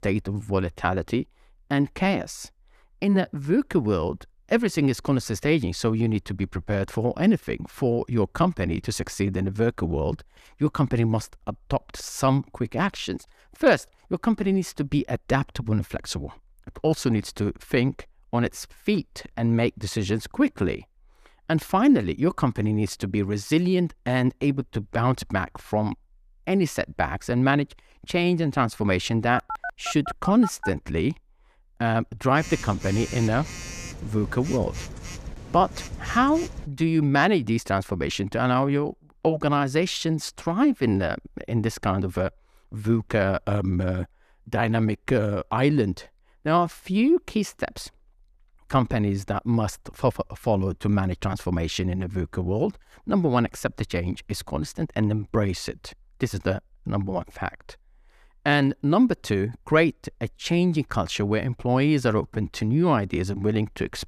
of volatility and chaos. In the VUCA world, everything is constant changing, so you need to be prepared for anything. For your company to succeed in the VUCA world, your company must adopt some quick actions. First, your company needs to be adaptable and flexible, it also needs to think on its feet and make decisions quickly. And finally, your company needs to be resilient and able to bounce back from any setbacks and manage change and transformation that should constantly um, drive the company in a VUCA world. But how do you manage these transformations to allow your organizations thrive in, uh, in this kind of a VUCA um, uh, dynamic uh, island? There are a few key steps. Companies that must follow to manage transformation in a VUCA world. Number one, accept the change is constant and embrace it. This is the number one fact. And number two, create a changing culture where employees are open to new ideas and willing to